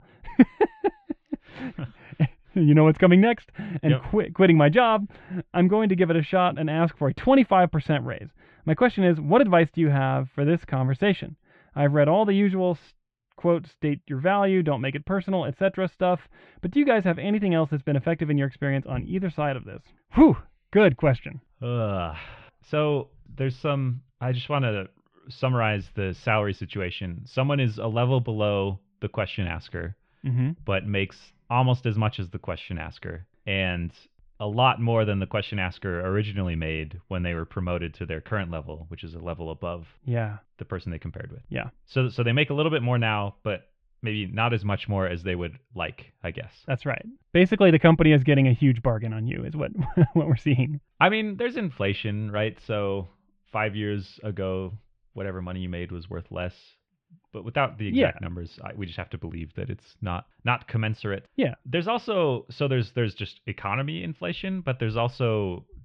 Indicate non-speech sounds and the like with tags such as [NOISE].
you know what's coming next and yep. quit quitting my job i'm going to give it a shot and ask for a 25% raise my question is what advice do you have for this conversation i've read all the usual quote state your value don't make it personal etc stuff but do you guys have anything else that's been effective in your experience on either side of this whew good question uh, so there's some i just want to summarize the salary situation someone is a level below the question asker Mm-hmm. but makes almost as much as the question asker and a lot more than the question asker originally made when they were promoted to their current level which is a level above yeah. the person they compared with yeah so so they make a little bit more now but maybe not as much more as they would like i guess that's right basically the company is getting a huge bargain on you is what [LAUGHS] what we're seeing i mean there's inflation right so 5 years ago whatever money you made was worth less but without the exact yeah. numbers I, we just have to believe that it's not, not commensurate yeah there's also so there's there's just economy inflation but there's also